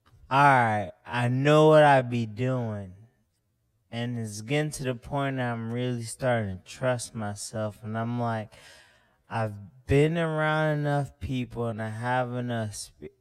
all right i know what i'd be doing and it's getting to the point that i'm really starting to trust myself and i'm like I've been around enough people and I have enough